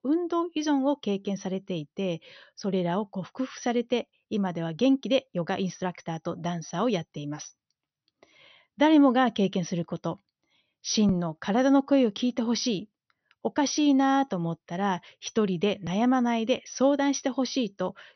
運動依存を経験されていてそれらを克服されて今では元気でヨガインストラクターとダンサーをやっています誰もが経験すること、真の体の体声を聞いい、てほしおかしいなと思ったら一人で悩まないで相談してほしいと